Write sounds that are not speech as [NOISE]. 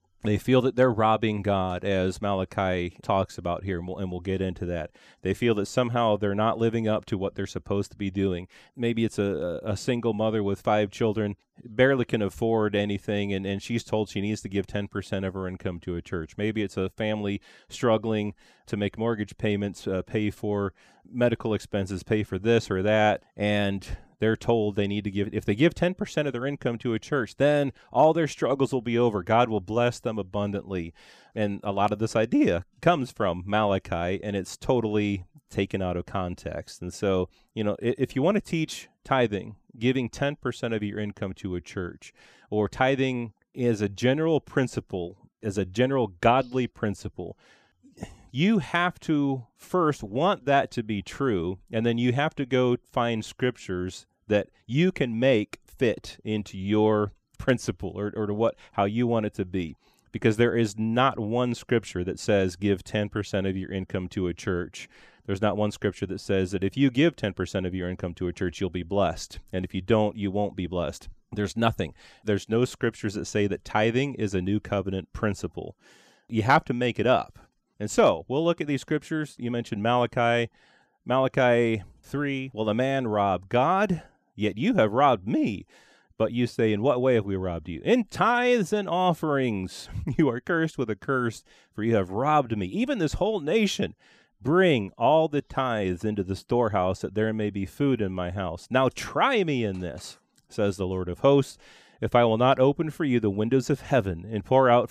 they feel that they're robbing God, as Malachi talks about here, and we'll, and we'll get into that. They feel that somehow they're not living up to what they're supposed to be doing. Maybe it's a, a single mother with five children, barely can afford anything, and, and she's told she needs to give 10% of her income to a church. Maybe it's a family struggling to make mortgage payments, uh, pay for medical expenses, pay for this or that. And they're told they need to give if they give 10% of their income to a church then all their struggles will be over god will bless them abundantly and a lot of this idea comes from malachi and it's totally taken out of context and so you know if you want to teach tithing giving 10% of your income to a church or tithing is a general principle is a general godly principle you have to first want that to be true and then you have to go find scriptures that you can make fit into your principle or, or to what how you want it to be because there is not one scripture that says give 10% of your income to a church there's not one scripture that says that if you give 10% of your income to a church you'll be blessed and if you don't you won't be blessed there's nothing there's no scriptures that say that tithing is a new covenant principle you have to make it up and so, we'll look at these scriptures. You mentioned Malachi. Malachi 3, "Will the man rob God? Yet you have robbed me. But you say, in what way have we robbed you? In tithes and offerings. [LAUGHS] you are cursed with a curse for you have robbed me. Even this whole nation. Bring all the tithes into the storehouse, that there may be food in my house. Now try me in this," says the Lord of hosts. If I will not open for you the windows of heaven and pour out